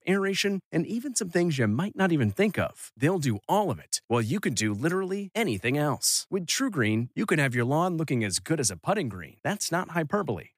aeration, and even some things you might not even think of. They'll do all of it, while you can do literally anything else. With True Green, you can have your lawn looking as good as a putting green. That's not hyperbole.